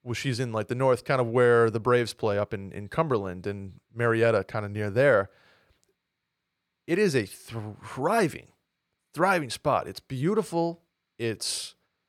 uh, well she's in like the north kind of where the braves play up in, in cumberland and marietta kind of near there it is a thriving thriving spot it's beautiful it's